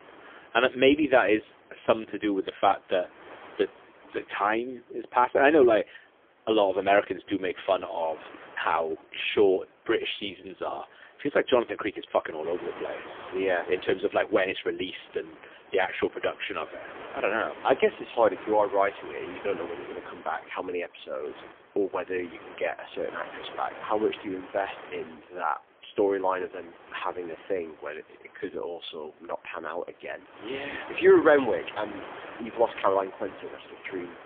and it, maybe that is some to do with the fact that the the time is passing I know like. A lot of Americans do make fun of how short British seasons are. It feels like Jonathan Creek is fucking all over the place. Yeah. In terms of like when it's released and the actual production of it. I don't know. I guess it's hard if you are writing it and you don't know when you're gonna come back, how many episodes, or whether you can get a certain actress back, how much do you invest in that storyline of them having a thing when it could also not pan out again? Yeah. If you're a Renwick and you've lost Caroline Quentin after 3